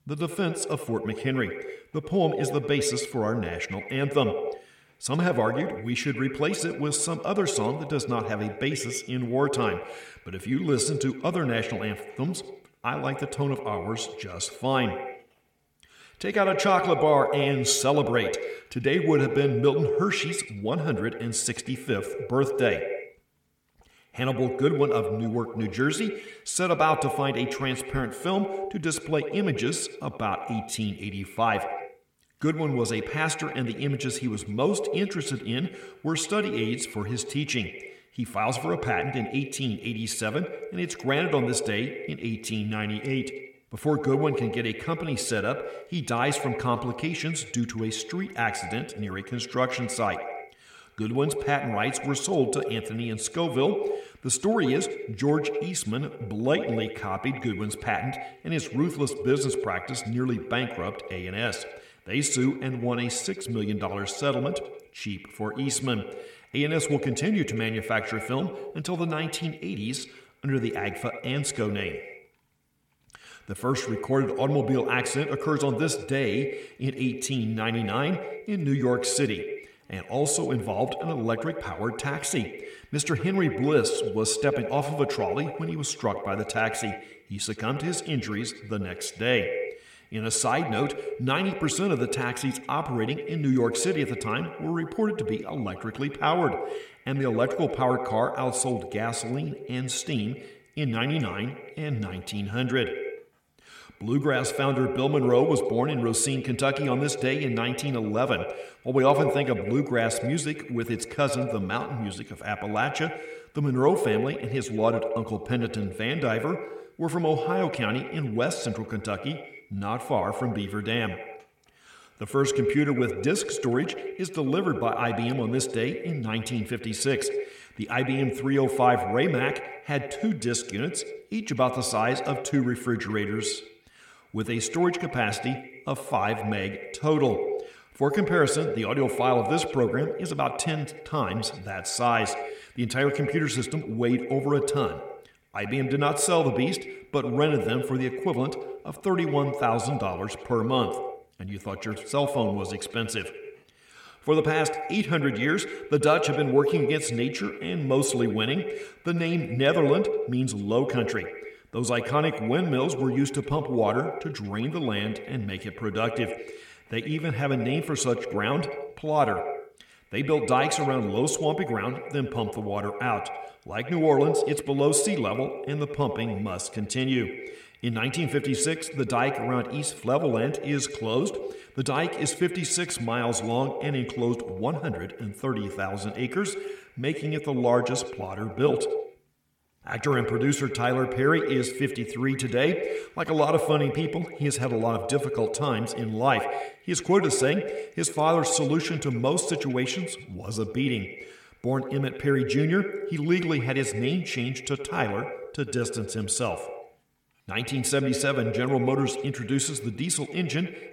The Defense of Fort McHenry. The poem is the basis for our national anthem. Some have argued we should replace it with some other song that does not have a basis in wartime. But if you listen to other national anthems, I like the tone of ours just fine. Take out a chocolate bar and celebrate. Today would have been Milton Hershey's 165th birthday. Hannibal Goodwin of Newark, New Jersey, set about to find a transparent film to display images about 1885. Goodwin was a pastor, and the images he was most interested in were study aids for his teaching. He files for a patent in 1887 and it's granted on this day in 1898. Before Goodwin can get a company set up, he dies from complications due to a street accident near a construction site goodwin's patent rights were sold to anthony and scoville the story is george eastman blatantly copied goodwin's patent and his ruthless business practice nearly bankrupt ans they sue and won a $6 million settlement cheap for eastman ans will continue to manufacture film until the 1980s under the agfa ansco name the first recorded automobile accident occurs on this day in 1899 in new york city and also involved an electric powered taxi. Mr. Henry Bliss was stepping off of a trolley when he was struck by the taxi. He succumbed to his injuries the next day. In a side note, 90% of the taxis operating in New York City at the time were reported to be electrically powered, and the electrical powered car outsold gasoline and steam in 99 and 1900. Bluegrass founder Bill Monroe was born in Rocine, Kentucky, on this day in 1911. While we often think of bluegrass music with its cousin, the mountain music of Appalachia, the Monroe family and his lauded uncle Pendleton Vandiver were from Ohio County in west central Kentucky, not far from Beaver Dam. The first computer with disk storage is delivered by IBM on this day in 1956. The IBM 305 Raymac had two disk units. Each about the size of two refrigerators, with a storage capacity of 5 meg total. For comparison, the audio file of this program is about 10 times that size. The entire computer system weighed over a ton. IBM did not sell the beast, but rented them for the equivalent of $31,000 per month. And you thought your cell phone was expensive. For the past 800 years, the Dutch have been working against nature and mostly winning. The name Netherlands means low country. Those iconic windmills were used to pump water to drain the land and make it productive. They even have a name for such ground Plotter. They built dikes around low swampy ground, then pumped the water out. Like New Orleans, it's below sea level and the pumping must continue. In 1956, the dike around East Flevoland is closed. The dike is 56 miles long and enclosed 130,000 acres, making it the largest plotter built. Actor and producer Tyler Perry is 53 today. Like a lot of funny people, he has had a lot of difficult times in life. He is quoted as saying, his father's solution to most situations was a beating. Born Emmett Perry Jr., he legally had his name changed to Tyler to distance himself. 1977, General Motors introduces the diesel engine